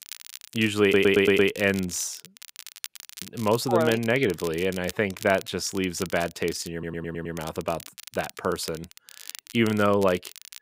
usually ends most of them right. end negatively, and I think that just leaves a bad taste in your mouth about that person. Even though, like,